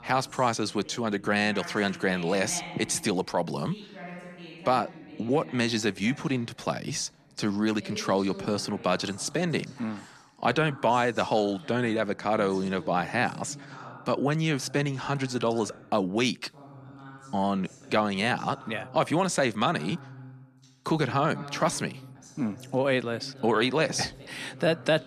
house prices were two hundred grand or three hundred grand less. It's still a problem. But what measures have you put into place to really control your personal budget and spending? Mm. I don't buy the whole "don't eat avocado, or, you know, buy a house." But when you're spending hundreds of dollars a week on going out, yeah. Oh, if you want to save money, cook at home. Trust me. Mm, or eat less. Or eat less. that